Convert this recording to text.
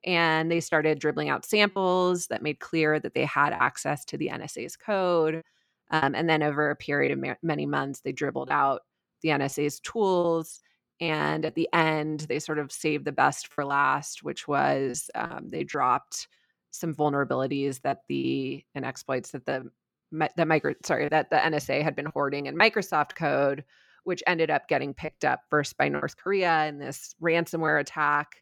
And they started dribbling out samples that made clear that they had access to the NSA's code. Um, and then over a period of ma- many months, they dribbled out the NSA's tools. And at the end, they sort of saved the best for last, which was um, they dropped some vulnerabilities that the and exploits that the, the micro sorry that the NSA had been hoarding in Microsoft code, which ended up getting picked up first by North Korea in this ransomware attack